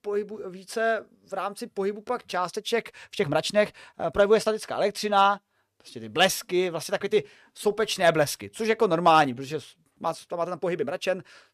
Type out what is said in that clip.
pohybu, více v rámci pohybu pak částeček v těch mračnech projevuje statická elektřina, prostě vlastně ty blesky, vlastně takové ty sopečné blesky, což jako normální, protože má, to máte tam pohyby mračen,